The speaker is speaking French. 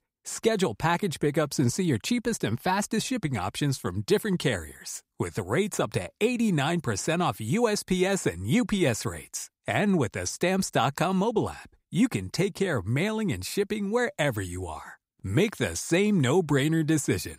Schedule package pickups and see your cheapest and fastest shipping options from different carriers with rates up to 89% off USPS and UPS rates. And with the stamps.com mobile app, you can take care of mailing and shipping wherever you are. Make the same no-brainer